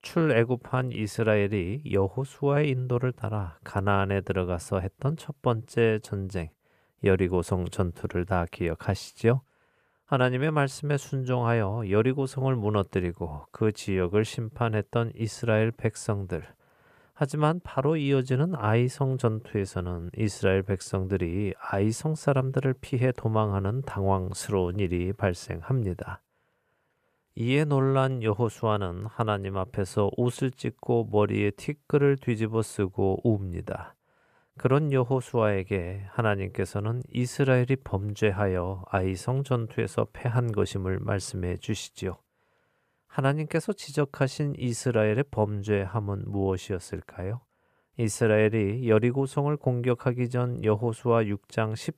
출애굽한 이스라엘이 여호수아의 인도를 따라 가나안에 들어가서 했던 첫 번째 전쟁, 여리고성 전투를 다 기억하시죠? 하나님의 말씀에 순종하여 여리고성을 무너뜨리고 그 지역을 심판했던 이스라엘 백성들. 하지만 바로 이어지는 아이성 전투에서는 이스라엘 백성들이 아이성 사람들을 피해 도망하는 당황스러운 일이 발생합니다. 이에 놀란 여호수아는 하나님 앞에서 옷을 찢고 머리에 티끌을 뒤집어 쓰고 웁니다. 그런 여호수아에게 하나님께서는 이스라엘이 범죄하여 아이 성 전투에서 패한 것임을 말씀해 주시지요. 하나님께서 지적하신 이스라엘의 범죄함은 무엇이었을까요? 이스라엘이 여리고성을 공격하기 전 여호수아 6장